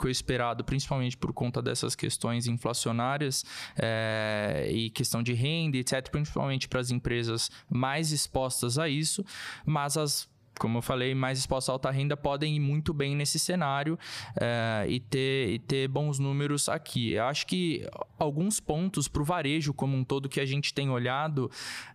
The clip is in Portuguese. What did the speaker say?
o esperado, principalmente por conta dessas questões inflacionárias é, e questão de renda, etc., principalmente para as empresas mais expostas a isso. Mas, as, como eu falei, mais expostas a alta renda podem ir muito bem nesse cenário é, e, ter, e ter bons números aqui. Eu acho que... Alguns pontos para o varejo como um todo que a gente tem olhado...